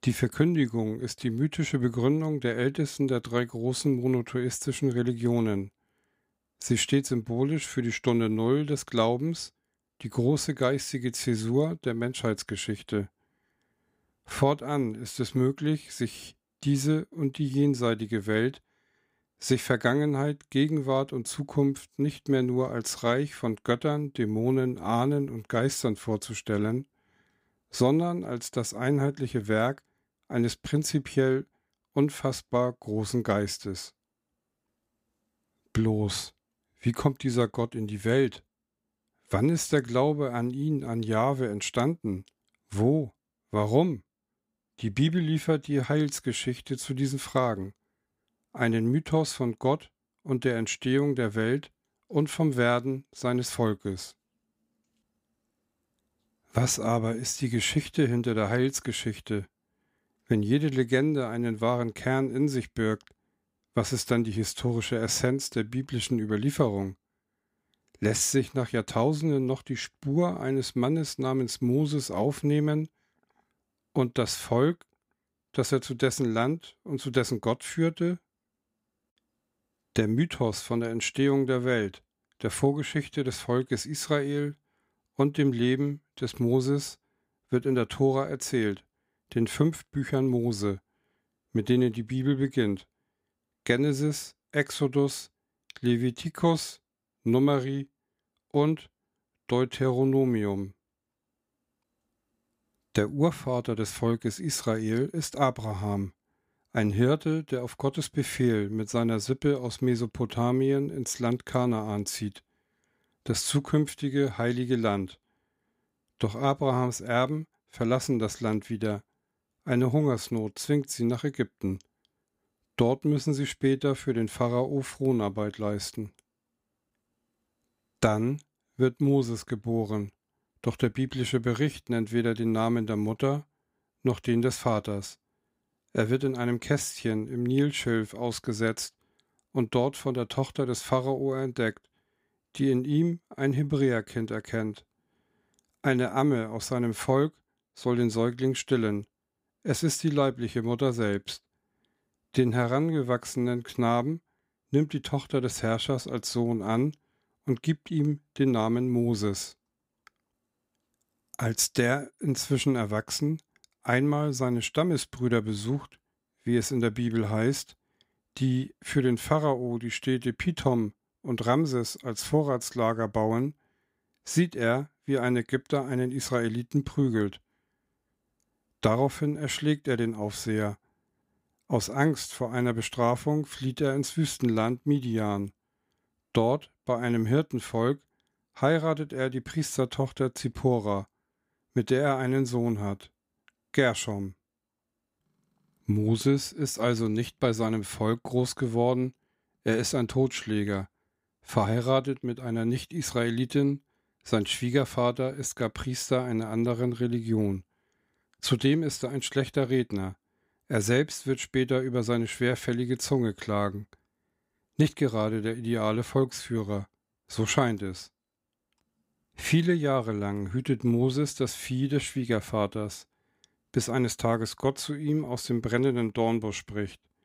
Die Verkündigung ist die mythische Begründung der ältesten der drei großen monotheistischen Religionen. Sie steht symbolisch für die Stunde Null des Glaubens, die große geistige Zäsur der Menschheitsgeschichte. Fortan ist es möglich, sich diese und die jenseitige Welt sich Vergangenheit, Gegenwart und Zukunft nicht mehr nur als Reich von Göttern, Dämonen, Ahnen und Geistern vorzustellen, sondern als das einheitliche Werk eines prinzipiell unfassbar großen Geistes. Bloß, wie kommt dieser Gott in die Welt? Wann ist der Glaube an ihn, an Jahwe entstanden? Wo? Warum? Die Bibel liefert die Heilsgeschichte zu diesen Fragen einen Mythos von Gott und der Entstehung der Welt und vom Werden seines Volkes. Was aber ist die Geschichte hinter der Heilsgeschichte? Wenn jede Legende einen wahren Kern in sich birgt, was ist dann die historische Essenz der biblischen Überlieferung? Lässt sich nach Jahrtausenden noch die Spur eines Mannes namens Moses aufnehmen und das Volk, das er zu dessen Land und zu dessen Gott führte, der Mythos von der Entstehung der Welt, der Vorgeschichte des Volkes Israel und dem Leben des Moses wird in der Tora erzählt, den fünf Büchern Mose, mit denen die Bibel beginnt. Genesis, Exodus, Leviticus, Numeri und Deuteronomium. Der Urvater des Volkes Israel ist Abraham. Ein Hirte, der auf Gottes Befehl mit seiner Sippe aus Mesopotamien ins Land Kanaan zieht, das zukünftige heilige Land. Doch Abrahams Erben verlassen das Land wieder. Eine Hungersnot zwingt sie nach Ägypten. Dort müssen sie später für den Pharao Fronarbeit leisten. Dann wird Moses geboren, doch der biblische Bericht nennt weder den Namen der Mutter noch den des Vaters. Er wird in einem Kästchen im Nilschilf ausgesetzt und dort von der Tochter des Pharao entdeckt, die in ihm ein Hebräerkind erkennt. Eine Amme aus seinem Volk soll den Säugling stillen, es ist die leibliche Mutter selbst. Den herangewachsenen Knaben nimmt die Tochter des Herrschers als Sohn an und gibt ihm den Namen Moses. Als der inzwischen erwachsen, einmal seine Stammesbrüder besucht, wie es in der Bibel heißt, die für den Pharao die Städte Pithom und Ramses als Vorratslager bauen, sieht er, wie ein Ägypter einen Israeliten prügelt. Daraufhin erschlägt er den Aufseher. Aus Angst vor einer Bestrafung flieht er ins Wüstenland Midian. Dort, bei einem Hirtenvolk, heiratet er die Priestertochter Zipora, mit der er einen Sohn hat. Gershom. Moses ist also nicht bei seinem Volk groß geworden, er ist ein Totschläger. Verheiratet mit einer Nicht-Israelitin, sein Schwiegervater ist gar Priester einer anderen Religion. Zudem ist er ein schlechter Redner. Er selbst wird später über seine schwerfällige Zunge klagen. Nicht gerade der ideale Volksführer, so scheint es. Viele Jahre lang hütet Moses das Vieh des Schwiegervaters. Bis eines Tages Gott zu ihm aus dem brennenden Dornbusch spricht: